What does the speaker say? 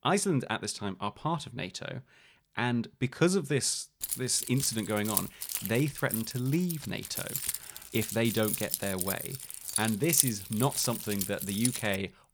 Iceland at this time are part of NATO, and because of this this incident going on, they threaten to leave NATO if they don't get their way. And this is not something that the UK